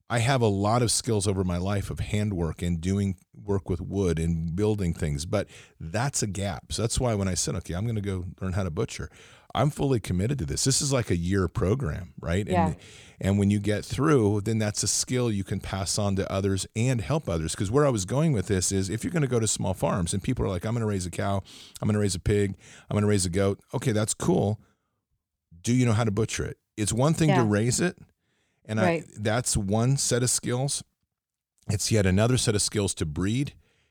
I have a lot of skills over my life of handwork and doing work with wood and building things, but that's a gap. So, that's why when I said, okay, I'm going to go learn how to butcher. I'm fully committed to this. This is like a year program, right? Yeah. And, and when you get through, then that's a skill you can pass on to others and help others. Because where I was going with this is if you're going to go to small farms and people are like, I'm going to raise a cow, I'm going to raise a pig, I'm going to raise a goat. Okay, that's cool. Do you know how to butcher it? It's one thing yeah. to raise it. And right. I, that's one set of skills. It's yet another set of skills to breed.